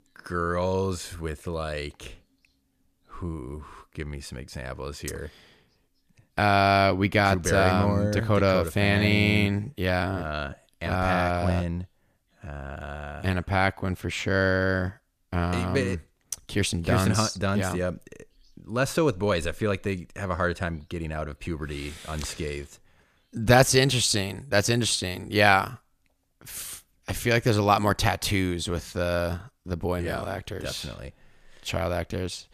girls with like who give me some examples here. Uh, we got um, Dakota, Dakota Fanning. Fanning. Yeah, uh, Anna uh, Paquin. Uh, Anna Paquin for sure. Um, it, it, Kirsten Dunst. Kirsten Dunst, Dunst yeah. yeah. Less so with boys. I feel like they have a harder time getting out of puberty unscathed. That's interesting. That's interesting. Yeah, F- I feel like there's a lot more tattoos with the uh, the boy yeah, male actors. Definitely, child actors.